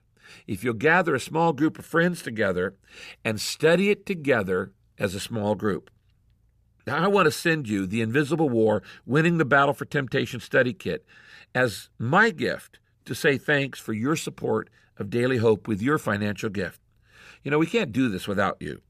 if you'll gather a small group of friends together and study it together as a small group. Now i want to send you the invisible war winning the battle for temptation study kit as my gift to say thanks for your support of daily hope with your financial gift you know we can't do this without you